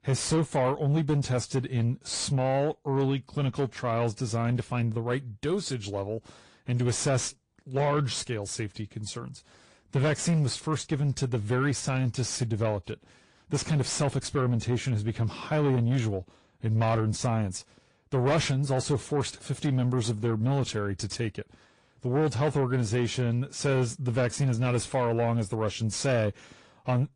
has so far only been tested in small, early clinical trials designed to find the right dosage level. And to assess large scale safety concerns. The vaccine was first given to the very scientists who developed it. This kind of self experimentation has become highly unusual in modern science. The Russians also forced 50 members of their military to take it. The World Health Organization says the vaccine is not as far along as the Russians say. On